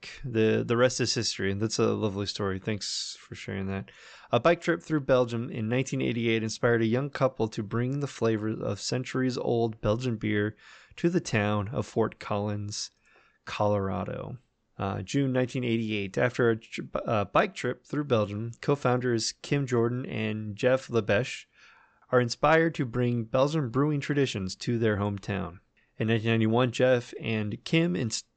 the, the rest is history and that's a lovely story thanks for sharing that a bike trip through belgium in 1988 inspired a young couple to bring the flavor of centuries-old belgian beer to the town of fort collins colorado uh, june 1988 after a, a bike trip through belgium co-founders kim jordan and jeff lebesch are inspired to bring belgian brewing traditions to their hometown in 1991, Jeff and Kim